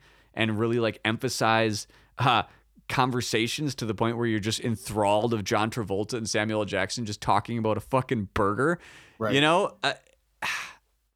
and really like emphasize uh, conversations to the point where you're just enthralled of john travolta and samuel L. jackson just talking about a fucking burger right. you know uh,